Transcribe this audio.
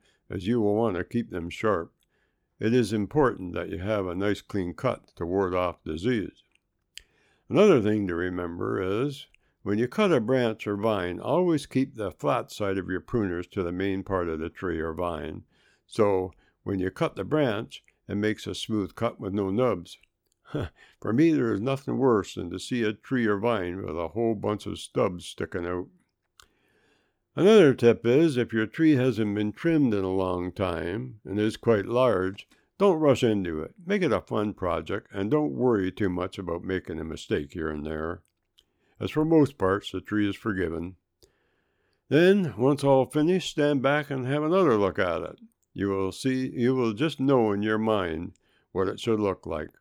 As you will want to keep them sharp. It is important that you have a nice clean cut to ward off disease. Another thing to remember is when you cut a branch or vine, always keep the flat side of your pruners to the main part of the tree or vine. So, when you cut the branch, it makes a smooth cut with no nubs. For me, there is nothing worse than to see a tree or vine with a whole bunch of stubs sticking out. Another tip is, if your tree hasn't been trimmed in a long time and is quite large, don't rush into it. Make it a fun project and don't worry too much about making a mistake here and there. As for most parts, the tree is forgiven. Then, once all finished, stand back and have another look at it. You will see you will just know in your mind what it should look like.